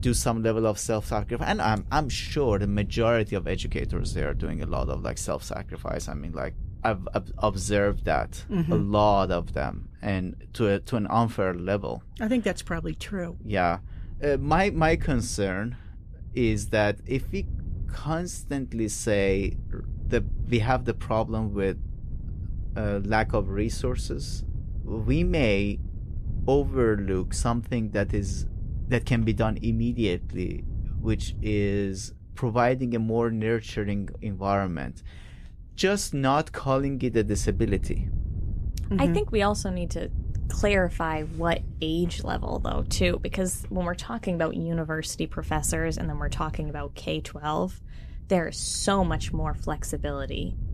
do some level of self-sacrifice, and I'm I'm sure the majority of educators they are doing a lot of like self-sacrifice. I mean, like I've, I've observed that mm-hmm. a lot of them, and to a, to an unfair level. I think that's probably true. Yeah, uh, my my concern is that if we constantly say that we have the problem with uh, lack of resources, we may overlook something that is. That can be done immediately, which is providing a more nurturing environment, just not calling it a disability. Mm-hmm. I think we also need to clarify what age level, though, too, because when we're talking about university professors and then we're talking about K 12, there is so much more flexibility